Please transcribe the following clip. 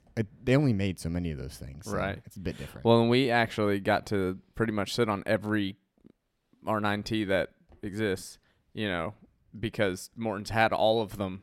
it, they only made so many of those things so right it's a bit different well and we actually got to pretty much sit on every R9T that exists you know because Morton's had all of them